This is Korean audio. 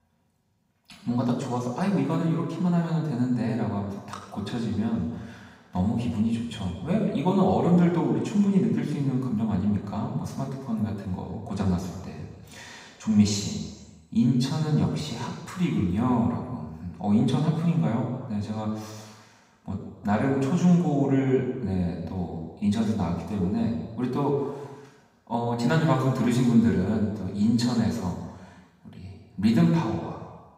뭔가 딱 좋아서 아이고 이거는 이렇게만 하면은 되는데라고 하면서 딱 고쳐지면 너무 기분이 좋죠. 왜 이거는 어른들도 우리 충분히 느낄 수 있는 감정 아닙니까? 뭐 스마트폰 같은 거 고장 났을 때. 종미 씨, 인천은 역시 핫플이군요.라고. 어 인천 핫플인가요? 네 제가 뭐 나름 초중고를 네또 인천에서 나왔기 때문에 우리 또어 지난주 방송 들으신 분들은 또 인천에서 우리 리듬 파워와